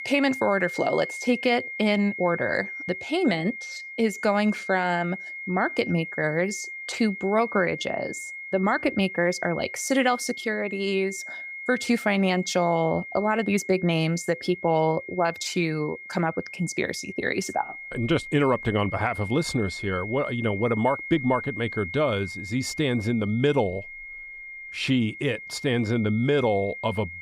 payment for order flow, let's take it in order. The payment is going from market makers to brokerages. The market makers are like Citadel Securities. Virtue financial, a lot of these big names that people love to come up with conspiracy theories about. And just interrupting on behalf of listeners here, what you know, what a mark, big market maker does is he stands in the middle. She, it, stands in the middle of a